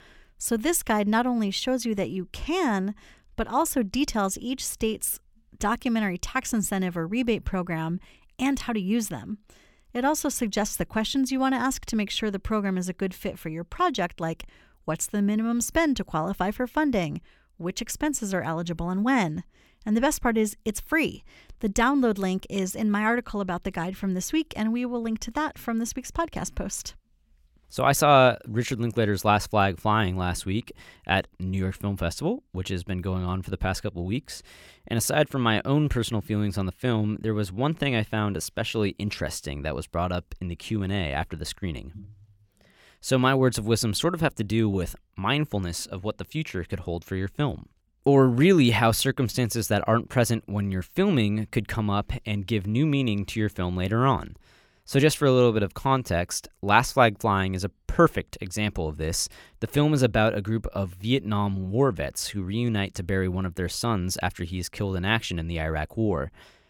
So this guide not only shows you that you can, but also details each state's documentary tax incentive or rebate program and how to use them. It also suggests the questions you want to ask to make sure the program is a good fit for your project, like what's the minimum spend to qualify for funding? Which expenses are eligible and when? And the best part is it's free. The download link is in my article about the guide from this week, and we will link to that from this week's podcast post. So I saw Richard Linklater's Last Flag flying last week at New York Film Festival, which has been going on for the past couple of weeks. And aside from my own personal feelings on the film, there was one thing I found especially interesting that was brought up in the Q&A after the screening. So my words of wisdom sort of have to do with mindfulness of what the future could hold for your film, or really how circumstances that aren't present when you're filming could come up and give new meaning to your film later on. So, just for a little bit of context, Last Flag Flying is a perfect example of this. The film is about a group of Vietnam war vets who reunite to bury one of their sons after he's killed in action in the Iraq War.